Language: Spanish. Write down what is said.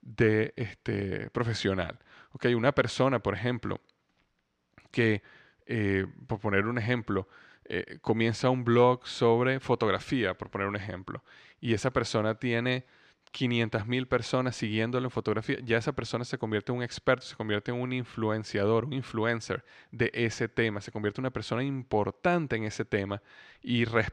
de, este, profesional. Ok, una persona, por ejemplo, que por eh, poner un ejemplo. Eh, comienza un blog sobre fotografía, por poner un ejemplo, y esa persona tiene 500.000 personas siguiéndolo en fotografía, ya esa persona se convierte en un experto, se convierte en un influenciador, un influencer de ese tema, se convierte en una persona importante en ese tema y